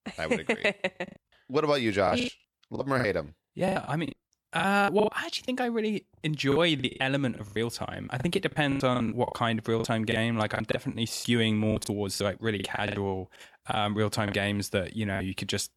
I would agree. what about you, Josh? You- Love him or hate him? Yeah, I mean. Uh, well, I actually think I really enjoy the element of real time. I think it depends on what kind of real time game. Like, I'm definitely skewing more towards the like, really casual um, real time games that, you know, you could just